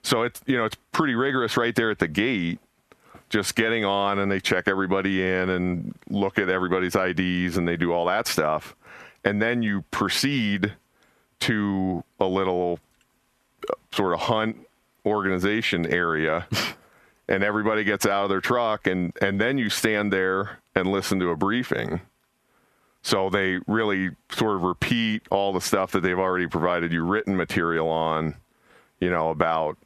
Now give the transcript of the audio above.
so it's you know it's pretty rigorous right there at the gate just getting on and they check everybody in and look at everybody's IDs and they do all that stuff and then you proceed to a little sort of hunt organization area and everybody gets out of their truck and and then you stand there and listen to a briefing so they really sort of repeat all the stuff that they've already provided you written material on you know about